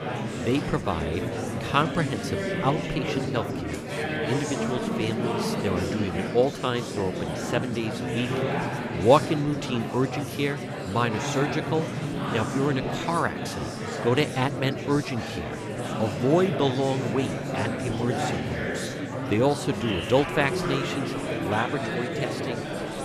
they provide... Comprehensive outpatient health care to individuals, families. They're on duty at all times. They're open seven days a week. Walk-in routine urgent care, minor surgical. Now if you're in a car accident, go to Atmed Urgent Care. Avoid the long wait at the emergency rooms. They also do adult vaccinations, laboratory testing.